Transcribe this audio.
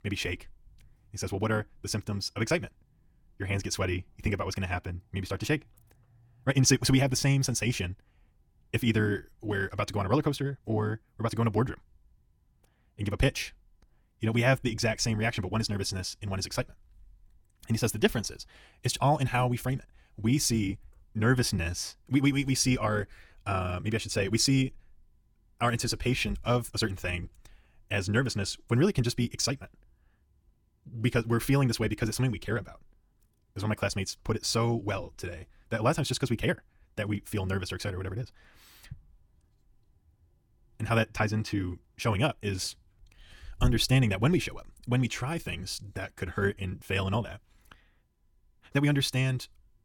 Maybe shake." He says, "Well, what are the symptoms of excitement?" Your hands get sweaty, you think about what's gonna happen, maybe start to shake. Right? And so, so we have the same sensation if either we're about to go on a roller coaster or we're about to go in a boardroom and give a pitch. You know, we have the exact same reaction, but one is nervousness and one is excitement. And he says the difference is it's all in how we frame it. We see Nervousness, we, we, we, we see our, uh, maybe I should say, we see our anticipation of a certain thing as nervousness when really it can just be excitement. Because we're feeling this way because it's something we care about. As one of my classmates put it so well today, that a lot of times it's just because we care that we feel nervous or excited or whatever it is. and how that ties into showing up is understanding that when we show up, when we try things that could hurt and fail and all that that we understand